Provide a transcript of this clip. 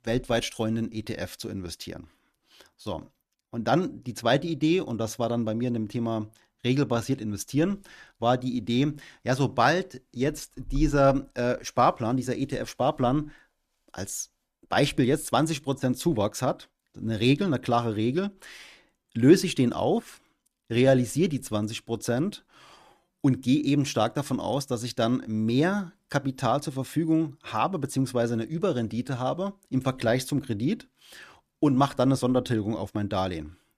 weltweit streuenden ETF zu investieren. So. Und dann die zweite Idee, und das war dann bei mir in dem Thema regelbasiert investieren, war die Idee, ja, sobald jetzt dieser äh, Sparplan, dieser ETF-Sparplan als Beispiel jetzt 20 Prozent Zuwachs hat, eine Regel, eine klare Regel, löse ich den auf, Realisiere die 20 Prozent und gehe eben stark davon aus, dass ich dann mehr Kapital zur Verfügung habe, beziehungsweise eine Überrendite habe im Vergleich zum Kredit und mache dann eine Sondertilgung auf mein Darlehen.